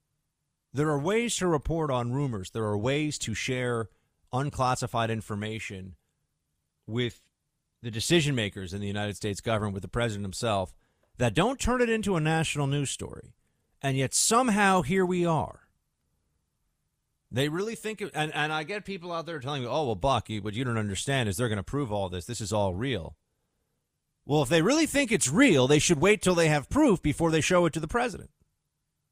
There are ways to report on rumors, there are ways to share unclassified information with the decision makers in the United States government, with the president himself, that don't turn it into a national news story. And yet somehow here we are. They really think, and and I get people out there telling me, "Oh well, Bucky, what you don't understand is they're going to prove all this. This is all real." Well, if they really think it's real, they should wait till they have proof before they show it to the president.